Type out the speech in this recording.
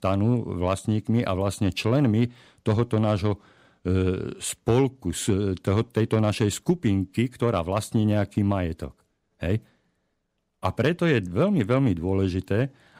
vlastníkmi a vlastne členmi tohoto nášho e, spolku, s, toho, tejto našej skupinky, ktorá vlastní nejaký majetok. Hej. A preto je veľmi, veľmi dôležité,